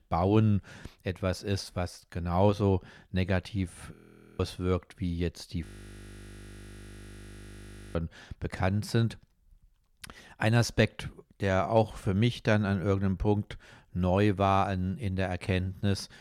bauen etwas ist, was genauso negativ auswirkt wie jetzt die schon bekannt sind. Ein Aspekt, der auch für mich dann an irgendeinem Punkt neu war in der Erkenntnis,